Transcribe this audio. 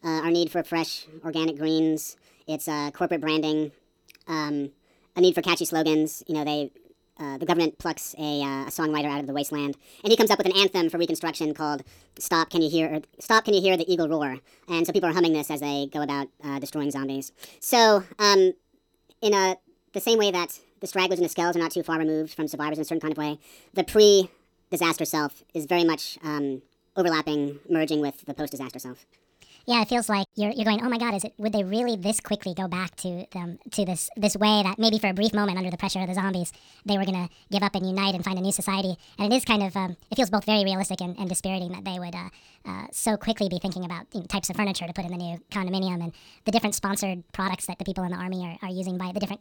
our need for fresh, organic greens, it's uh, corporate branding. Um, a need for catchy slogans. You know, they uh, the government plucks a, uh, a songwriter out of the wasteland, and he comes up with an anthem for reconstruction called "Stop Can You Hear?" Or Stop, Can You Hear the Eagle Roar?" And so people are humming this as they go about uh, destroying zombies. So, um, in a the same way that the stragglers and the skulls are not too far removed from survivors in a certain kind of way. The pre-disaster self is very much um, overlapping, merging with the post-disaster self. Yeah, it feels like you're you're going. Oh my God! Is it? Would they really this quickly go back to them to this this way that maybe for a brief moment under the pressure of the zombies they were gonna give up and unite and find a new society? And it is kind of um, it feels both very realistic and and dispiriting that they would. Uh, uh, so quickly, be thinking about you know, types of furniture to put in the new condominium and the different sponsored products that the people in the army are, are using by the different